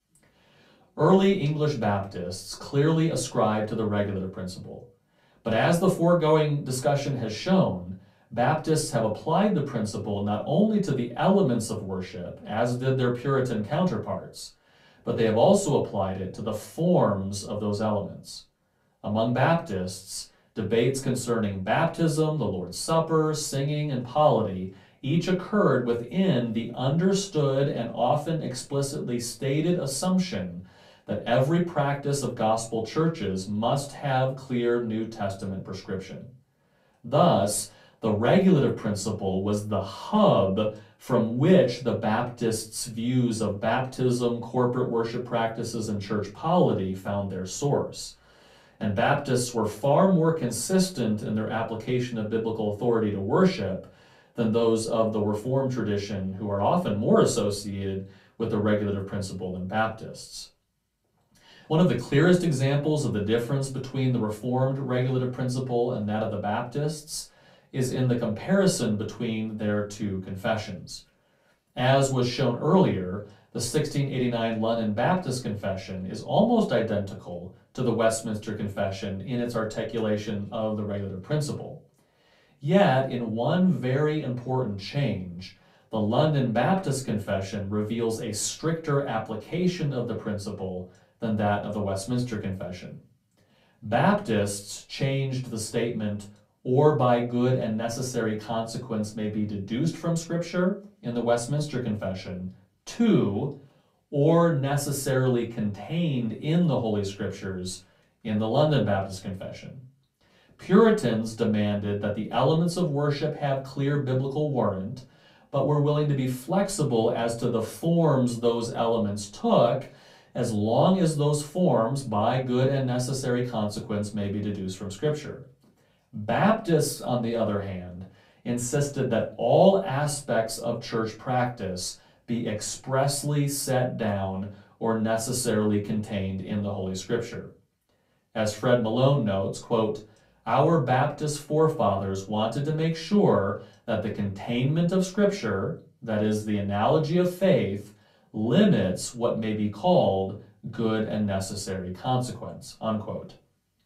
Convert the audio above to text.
Early English Baptists clearly ascribed to the regulative principle but as the foregoing discussion has shown, Baptists have applied the principle not only to the elements of worship, as did their Puritan counterparts, but they have also applied it to the forms of those elements. Among Baptists, debates concerning baptism, the Lord's Supper, singing, and polity each occurred within the understood and often explicitly stated assumption. That every practice of gospel churches must have clear New Testament prescription. Thus, the regulative principle was the hub from which the Baptists' views of baptism, corporate worship practices, and church polity found their source. And Baptists were far more consistent in their application of biblical authority to worship than those of the Reformed tradition, who are often more associated with the regulative principle than Baptists. One of the clearest examples of the difference between the Reformed regulative principle and that of the Baptists is in the comparison between their two confessions. As was shown earlier, the 1689 London Baptist Confession is almost identical to the Westminster Confession in its articulation of the regulative principle. Yet, in one very important change, the London Baptist Confession reveals a stricter application of the principle. Than that of the Westminster Confession. Baptists changed the statement, or by good and necessary consequence may be deduced from Scripture in the Westminster Confession, to, or necessarily contained in the Holy Scriptures in the London Baptist Confession. Puritans demanded that the elements of worship have clear biblical warrant, but were willing to be flexible as to the forms those elements took as long as those forms by good and necessary consequence may be deduced from scripture baptists on the other hand insisted that all aspects of church practice be expressly set down or necessarily contained in the holy scripture as fred malone notes quote our baptist forefathers wanted to make sure that the containment of scripture that is the analogy of faith Limits what may be called good and necessary consequence. Unquote.